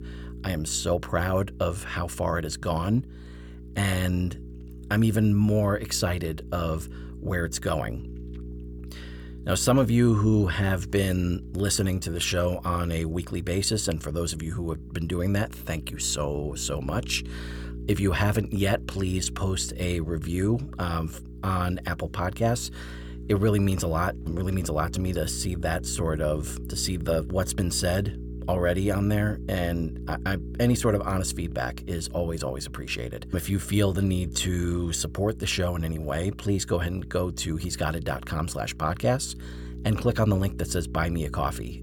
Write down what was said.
i am so proud of how far it has gone and i'm even more excited of where it's going now some of you who have been listening to the show on a weekly basis and for those of you who have been doing that thank you so so much if you haven't yet, please post a review of, on Apple Podcasts. It really means a lot. It Really means a lot to me to see that sort of to see the what's been said already on there, and I, I, any sort of honest feedback is always always appreciated. If you feel the need to support the show in any way, please go ahead and go to he'sgotit.com slash podcasts and click on the link that says "Buy Me a Coffee."